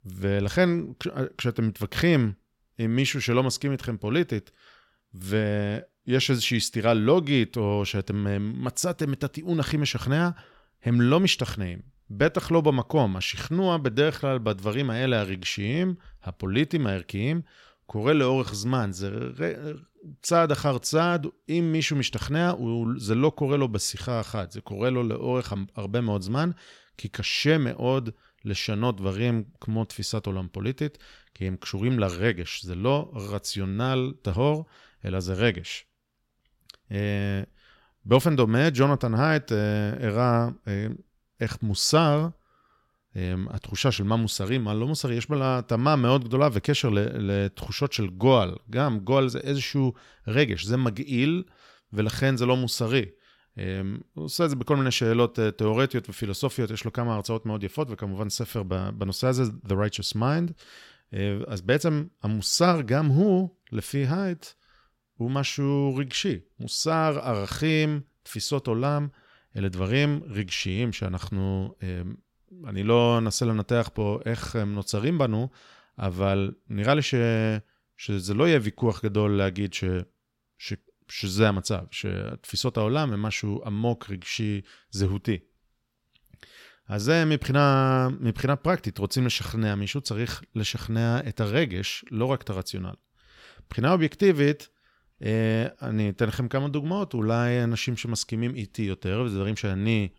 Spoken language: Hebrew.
ולכן, כשאתם מתווכחים עם מישהו שלא מסכים איתכם פוליטית, ויש איזושהי סתירה לוגית, או שאתם מצאתם את הטיעון הכי משכנע, הם לא משתכנעים. בטח לא במקום. השכנוע, בדרך כלל, בדברים האלה, הרגשיים, הפוליטיים, הערכיים, קורה לאורך זמן. זה... צעד אחר צעד, אם מישהו משתכנע, זה לא קורה לו בשיחה אחת, זה קורה לו לאורך הרבה מאוד זמן, כי קשה מאוד לשנות דברים כמו תפיסת עולם פוליטית, כי הם קשורים לרגש, זה לא רציונל טהור, אלא זה רגש. באופן דומה, ג'ונתן הייט הראה איך מוסר, Um, התחושה של מה מוסרי, מה לא מוסרי, יש בה התאמה מאוד גדולה וקשר ל- לתחושות של גועל. גם גועל זה איזשהו רגש, זה מגעיל, ולכן זה לא מוסרי. Um, הוא עושה את זה בכל מיני שאלות uh, תיאורטיות ופילוסופיות, יש לו כמה הרצאות מאוד יפות, וכמובן ספר בנושא הזה, The Righteous Mind. Uh, אז בעצם המוסר, גם הוא, לפי הייט, הוא משהו רגשי. מוסר, ערכים, תפיסות עולם, אלה דברים רגשיים שאנחנו... Um, אני לא אנסה לנתח פה איך הם נוצרים בנו, אבל נראה לי ש... שזה לא יהיה ויכוח גדול להגיד ש... ש... שזה המצב, שתפיסות העולם הן משהו עמוק, רגשי, זהותי. אז זה מבחינה... מבחינה פרקטית, רוצים לשכנע מישהו, צריך לשכנע את הרגש, לא רק את הרציונל. מבחינה אובייקטיבית, אני אתן לכם כמה דוגמאות, אולי אנשים שמסכימים איתי יותר, וזה דברים שאני